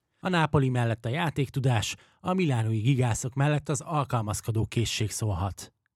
A Nápoli mellett a játék tudás, a milánói gigászok mellett az alkalmazkodó készség szólhat.